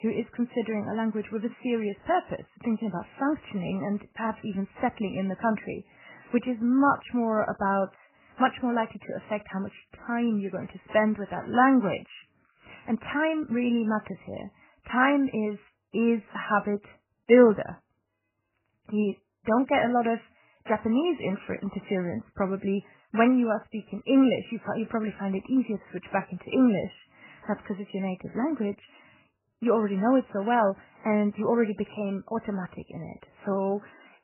is considering a language with a serious purpose, thinking about functioning and perhaps even settling in the country, which is much more about much more likely to affect how much time you're going to spend with that language. And time really matters here. Time is is a habit builder. You don't get a lot of Japanese interference probably when you are speaking English you f- you probably find it easier to switch back into English that's because it's your native language you already know it so well and you already became automatic in it so